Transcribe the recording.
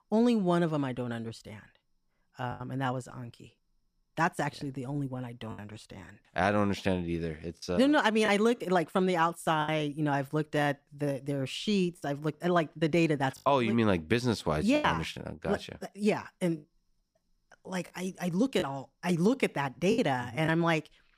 Only one of them I don't understand, um, and that was Anki. That's actually yeah. the only one I don't understand. I don't understand it either. It's uh, no, no. I mean, I look at, like from the outside. You know, I've looked at the, their sheets. I've looked at like the data. That's public. oh, you mean like business wise? Yeah, you don't understand. gotcha. Like, yeah, and like I, I look at all. I look at that data, and I'm like,